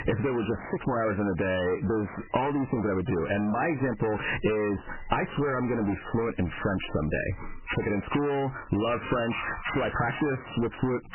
If there were just 6 more hours in a day, there's all these things that I would do. And my example is I swear I'm going to be fluent in French someday. Took it in school, love French, do I practice with fluent